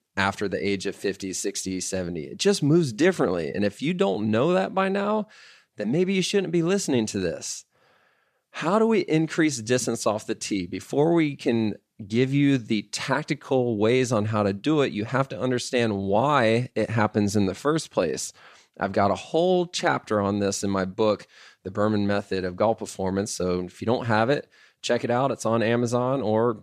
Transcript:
after the age of 50, 60, 70, it just moves differently. and if you don't know that by now, then maybe you shouldn't be listening to this. how do we increase distance off the tee? before we can give you the tactical ways on how to do it, you have to understand why it happens in the first place. i've got a whole chapter on this in my book, the berman method of golf performance. so if you don't have it, check it out. it's on amazon or